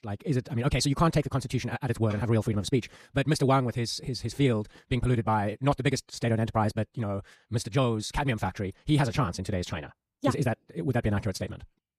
Like, is it, I mean, okay, so you can't take the Constitution at, at its word and have real freedom of speech. But Mr. Wang with his, his, his field being polluted by not the biggest state-owned enterprise, but, you know, Mr. Zhou's cadmium factory, he has a chance in today's China. Yeah. Is, is that, would that be an accurate statement?